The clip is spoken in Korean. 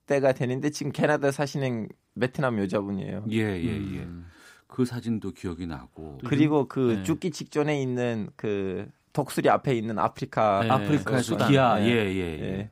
50대가 되는데 지금 캐나다 사시는 베트남 여자분이에요. 예, 예, 음, 예. 예. 그 사진도 기억이 나고. 그리고 요즘, 그 네. 죽기 직전에 있는 그 독수리 앞에 있는 아프리카, 네, 아프리카의 기아, 네. 예예, 예,